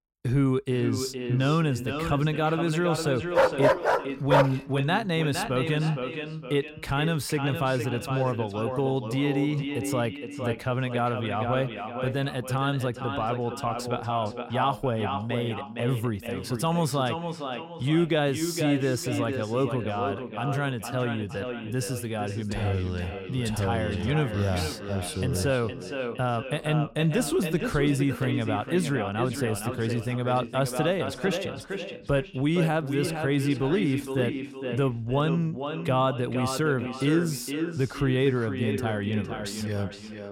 who is known as the covenant god of israel so it when when that name is spoken it kind of signifies that it's more of a local deity it's like the covenant god of yahweh but then at times like the bible talks about how yahweh made everything so it's almost like you guys see this as like a local god i'm trying to tell you that this is the god who totally, made the totally. entire universe yeah absolutely and so uh, and and this was the crazy thing about Israel, and I would say it's the crazy thing about us today as Christians. But we have this crazy belief that the one God that we serve is the creator of the entire universe. Yeah. yeah.